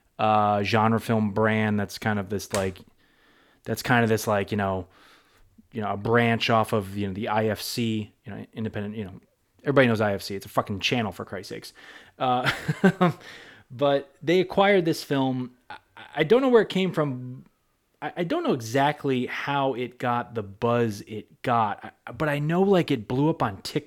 uh, genre film brand. That's kind of this like that's kind of this like you know you know a branch off of you know the IFC you know independent you know everybody knows IFC it's a fucking channel for Christ's sakes. Uh, But they acquired this film. I don't know where it came from. I don't know exactly how it got the buzz it got. But I know like it blew up on